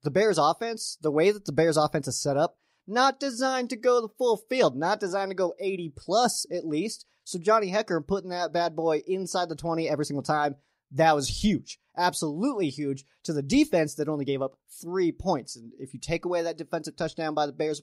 the Bears offense the way that the Bears offense is set up not designed to go the full field not designed to go 80 plus at least so Johnny Hecker putting that bad boy inside the 20 every single time that was huge absolutely huge to the defense that only gave up three points and if you take away that defensive touchdown by the Bears